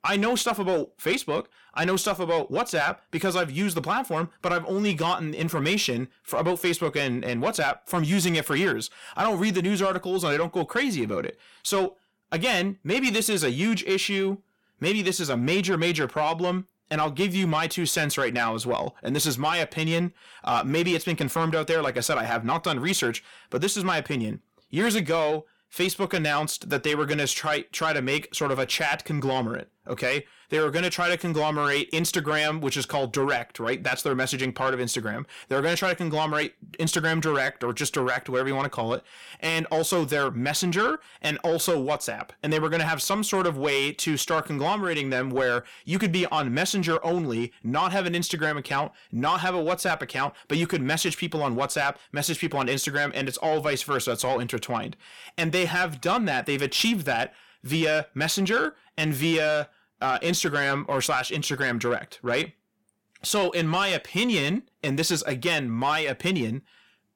I know stuff about Facebook. I know stuff about WhatsApp because I've used the platform, but I've only gotten information for, about Facebook and, and WhatsApp from using it for years. I don't read the news articles and I don't go crazy about it. So again, maybe this is a huge issue. Maybe this is a major, major problem. And I'll give you my two cents right now as well. And this is my opinion. Uh, maybe it's been confirmed out there. Like I said, I have not done research, but this is my opinion. Years ago, Facebook announced that they were going to try try to make sort of a chat conglomerate. Okay. They were going to try to conglomerate Instagram, which is called direct, right? That's their messaging part of Instagram. They're going to try to conglomerate Instagram direct or just direct, whatever you want to call it, and also their Messenger and also WhatsApp. And they were going to have some sort of way to start conglomerating them where you could be on Messenger only, not have an Instagram account, not have a WhatsApp account, but you could message people on WhatsApp, message people on Instagram, and it's all vice versa. It's all intertwined. And they have done that. They've achieved that via Messenger and via. Uh, instagram or slash instagram direct right so in my opinion and this is again my opinion